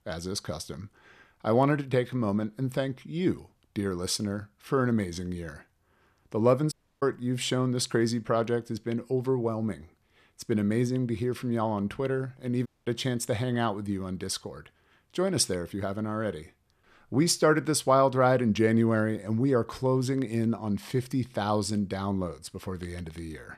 as is custom, I wanted to take a moment and thank you, dear listener, for an amazing year. The love and support you've shown this crazy project has been overwhelming. It's been amazing to hear from y'all on Twitter and even get a chance to hang out with you on Discord. Join us there if you haven't already. We started this wild ride in January and we are closing in on 50,000 downloads before the end of the year.